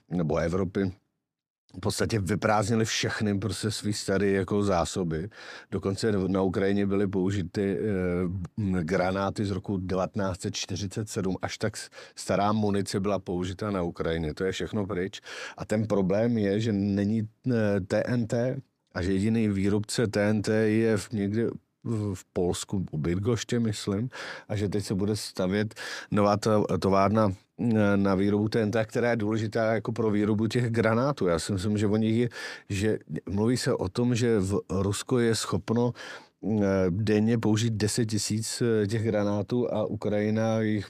nebo Evropy, v podstatě vypráznili všechny prostě svý stary jako zásoby. Dokonce na Ukrajině byly použity granáty z roku 1947. Až tak stará munice byla použita na Ukrajině. To je všechno pryč. A ten problém je, že není TNT a že jediný výrobce TNT je někdy v Polsku, u Bydgoště, myslím, a že teď se bude stavět nová továrna na výrobu TNT, která je důležitá jako pro výrobu těch granátů. Já si myslím, že, o nich je, že mluví se o tom, že v Rusko je schopno denně použít 10 tisíc těch granátů a Ukrajina jich